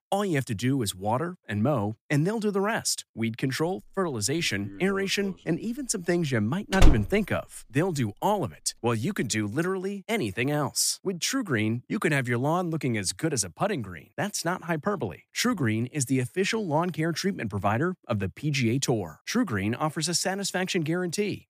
All you have to do is water and mow, and they'll do the rest: weed control, fertilization, aeration, and even some things you might not even think of. They'll do all of it, while well, you can do literally anything else. With True Green, you can have your lawn looking as good as a putting green. That's not hyperbole. True Green is the official lawn care treatment provider of the PGA Tour. True green offers a satisfaction guarantee,